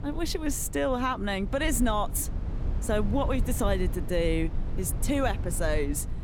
I wish it was still happening, but it's not. So what we've decided to do is two episodes